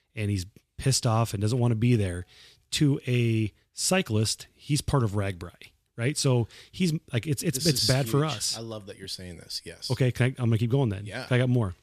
and he's pissed off and doesn't want to be there to a cyclist, he's part of rag right so he's like it's it's this it's bad huge. for us i love that you're saying this yes okay can I, i'm gonna keep going then yeah i got more